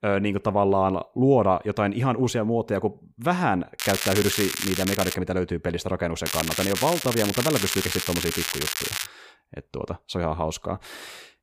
ö, niinku, tavallaan luoda jotain ihan uusia muotoja, kun vähän käyttää hyödyksi niitä mekanikkoja, mitä löytyy pelistä rakennuksen kannalta. Ne on valtavia, mutta välillä pystyy keksiä tuommoisia pikkujuttuja. Tuota, se on ihan hauskaa.